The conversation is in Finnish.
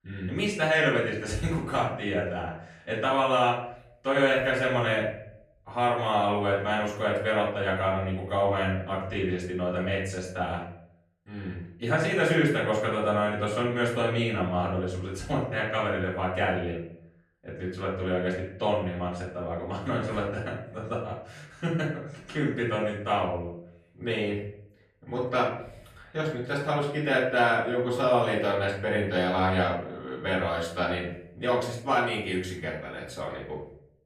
mm. niin mistä helvetistä sen kukaan tietää? Että tavallaan toi on ehkä semmoinen harmaa alue, että mä en usko, että verottajakaan on niinku kauhean aktiivisesti noita metsästää. Mm. Ihan siitä syystä, koska tuossa tuota niin on myös toi miinan mahdollisuus, että sä voit tehdä kaverille vaan källin. Että nyt sulle tuli oikeasti tonni maksettavaa, kun mä annoin sulle tämän kympitonnin taulun. Niin, mutta jos nyt tästä kiteyttää jonkun salaliiton näistä perintö- ja lahjaveroista, niin, niin onko se sitten vaan niinkin yksinkertainen, että se on